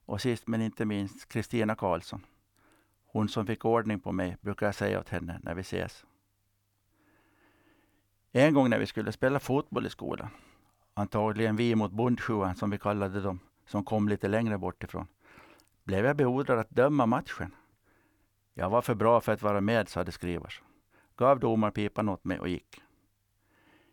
och sist men inte minst Kristina Karlsson. Hon som fick ordning på mig, brukar jag säga åt henne när vi ses. En gång när vi skulle spela fotboll i skolan, antagligen vi mot bondsjuan som vi kallade dem, som kom lite längre bort ifrån, Blev jag beordrad att döma matchen? Jag var för bra för att vara med, det skrivars. Gav domarpipan åt mig och gick.